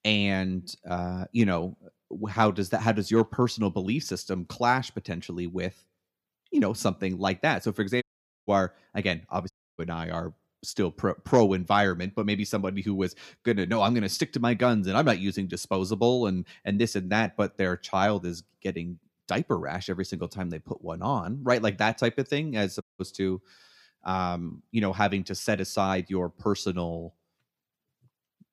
and, uh, you know, how does that how does your personal belief system clash potentially with, you know, something like that. So for example, are, again, obviously, and I are still pro environment, but maybe somebody who was going to no, know, I'm going to stick to my guns, and I'm not using disposable and, and this and that, but their child is getting diaper rash every single time they put one on, right, like that type of thing, as opposed to, um, you know, having to set aside your personal